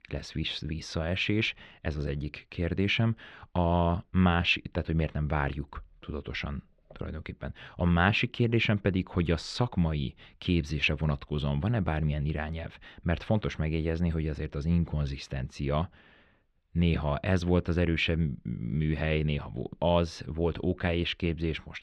lesz visszaesés, ez az egyik kérdésem. A másik, tehát hogy miért nem várjuk tudatosan. Tulajdonképpen. A másik kérdésem pedig, hogy a szakmai képzése vonatkozom, van-e bármilyen irányelv? Mert fontos megjegyezni, hogy azért az inkonzisztencia. Néha ez volt az erősebb műhely, néha az volt ok- és képzés,